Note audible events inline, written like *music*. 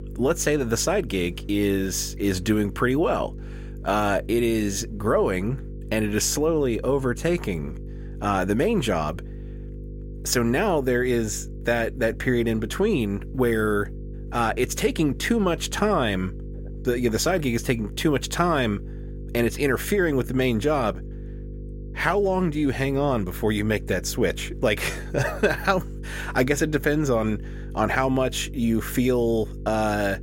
let's say that the side gig is is doing pretty well, uh, it is growing and it is slowly overtaking uh, the main job. So now there is that that period in between where uh, it's taking too much time. The, you know, the side gig is taking too much time and it's interfering with the main job. How long do you hang on before you make that switch like *laughs* how I guess it depends on on how much you feel